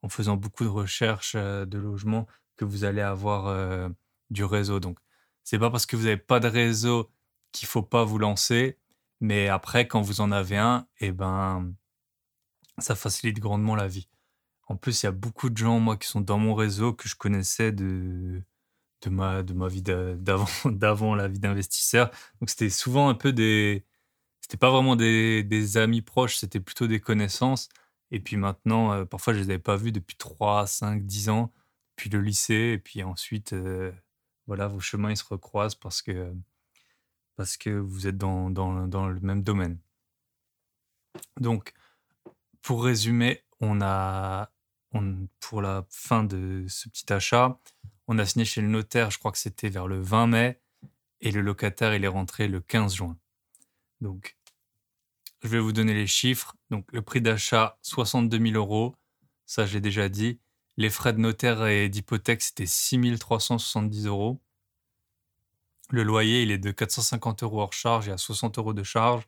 en faisant beaucoup de recherches de logements, que vous allez avoir euh, du réseau. Donc, c'est pas parce que vous n'avez pas de réseau qu'il faut pas vous lancer, mais après quand vous en avez un, et ben, ça facilite grandement la vie. En plus, il y a beaucoup de gens moi qui sont dans mon réseau que je connaissais de, de, ma, de ma vie d'avant, d'avant la vie d'investisseur. Donc c'était souvent un peu des n'était pas vraiment des, des amis proches, c'était plutôt des connaissances. Et puis maintenant, euh, parfois je ne les avais pas vus depuis 3, 5, 10 ans. Puis le lycée, et puis ensuite, euh, voilà, vos chemins ils se recroisent parce que, parce que vous êtes dans, dans, dans le même domaine. Donc, pour résumer, on a, on, pour la fin de ce petit achat, on a signé chez le notaire, je crois que c'était vers le 20 mai, et le locataire, il est rentré le 15 juin. Donc... Je vais vous donner les chiffres. Donc, le prix d'achat, 62 000 euros. Ça, j'ai déjà dit. Les frais de notaire et d'hypothèque, c'était 6 370 euros. Le loyer, il est de 450 euros hors charge et à 60 euros de charge.